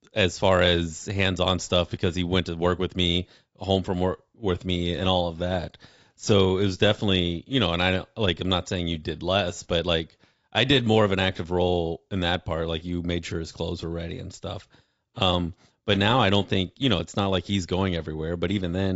as far as hands on stuff because he went to work with me home from work with me and all of that so it was definitely you know and i like i'm not saying you did less but like I did more of an active role in that part. Like you made sure his clothes were ready and stuff. Um, but now I don't think, you know, it's not like he's going everywhere. But even